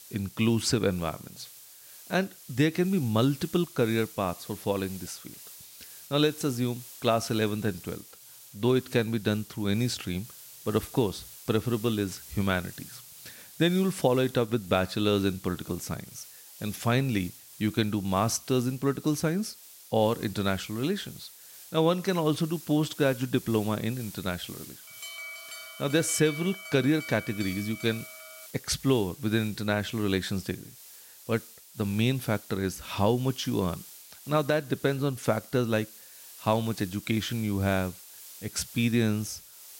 inclusive environments. And there can be multiple career paths for following this field. Now, let's assume class 11th and 12th, though it can be done through any stream, but of course, preferable is humanities. Then you will follow it up with bachelor's in political science. And finally, you can do master's in political science or international relations. now one can also do postgraduate diploma in international relations. now there are several career categories you can explore within international relations degree. but the main factor is how much you earn. now that depends on factors like how much education you have, experience